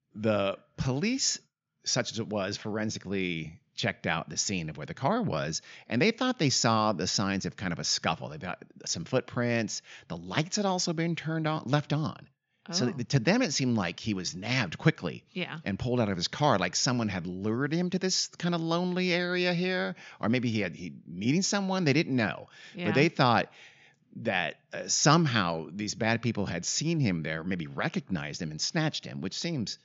the police such as it was forensically checked out the scene of where the car was and they thought they saw the signs of kind of a scuffle they got some footprints the lights had also been turned on left on oh. so th- to them it seemed like he was nabbed quickly yeah. and pulled out of his car like someone had lured him to this kind of lonely area here or maybe he had he meeting someone they didn't know yeah. but they thought that uh, somehow these bad people had seen him there maybe recognized him and snatched him which seems